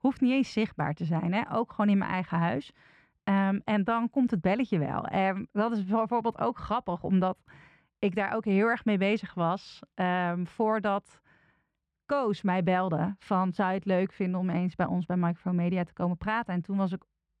Hoeft niet eens zichtbaar te zijn. Hè? Ook gewoon in mijn eigen huis. Um, en dan komt het belletje wel. En um, dat is bijvoorbeeld ook grappig, omdat ik daar ook heel erg mee bezig was. Um, voordat. Mij belde van zou je het leuk vinden om eens bij ons bij Micro Media te komen praten? En toen was ik